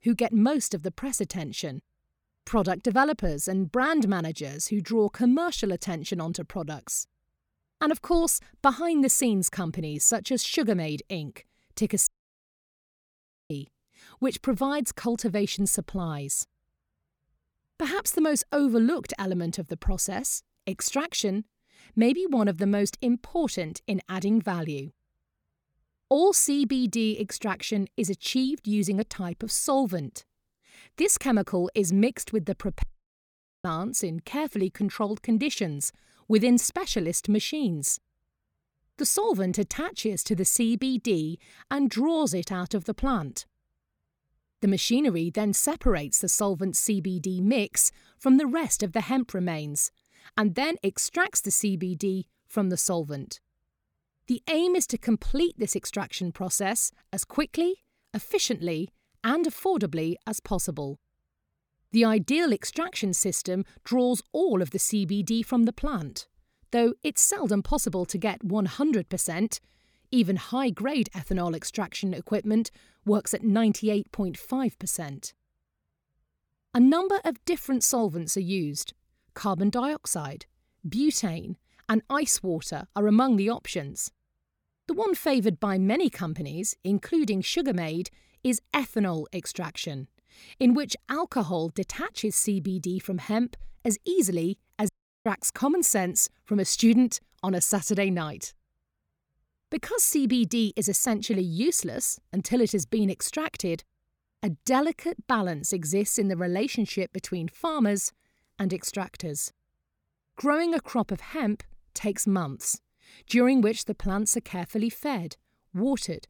who get most of the press attention, product developers and brand managers, who draw commercial attention onto products, and of course, behind the scenes companies such as SugarMade Inc., ticker which provides cultivation supplies. Perhaps the most overlooked element of the process, extraction, may be one of the most important in adding value. All CBD extraction is achieved using a type of solvent. This chemical is mixed with the prepared plants in carefully controlled conditions within specialist machines. The solvent attaches to the CBD and draws it out of the plant. The machinery then separates the solvent CBD mix from the rest of the hemp remains and then extracts the CBD from the solvent. The aim is to complete this extraction process as quickly, efficiently, and affordably as possible. The ideal extraction system draws all of the CBD from the plant, though it's seldom possible to get 100%. Even high grade ethanol extraction equipment works at 98.5%. A number of different solvents are used. Carbon dioxide, butane, and ice water are among the options. The one favoured by many companies, including SugarMade, is ethanol extraction, in which alcohol detaches CBD from hemp as easily as extracts common sense from a student on a Saturday night. Because CBD is essentially useless until it has been extracted, a delicate balance exists in the relationship between farmers and extractors. Growing a crop of hemp takes months, during which the plants are carefully fed, watered,